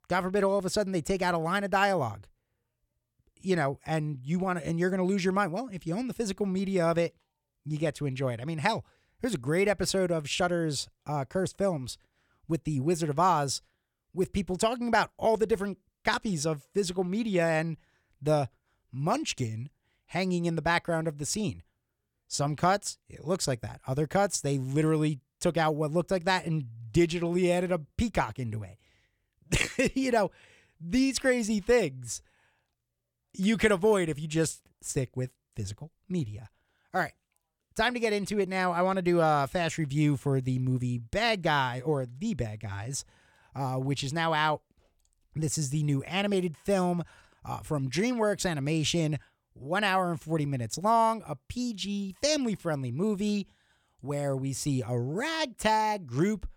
god forbid all of a sudden they take out a line of dialogue you know and you want to, and you're going to lose your mind well if you own the physical media of it you get to enjoy it i mean hell there's a great episode of Shutter's uh, Cursed Films with the Wizard of Oz, with people talking about all the different copies of physical media and the munchkin hanging in the background of the scene. Some cuts, it looks like that. Other cuts, they literally took out what looked like that and digitally added a peacock into it. you know, these crazy things you can avoid if you just stick with physical media. All right. Time to get into it now. I want to do a fast review for the movie Bad Guy or The Bad Guys, uh, which is now out. This is the new animated film uh, from DreamWorks Animation, one hour and 40 minutes long, a PG family friendly movie where we see a ragtag group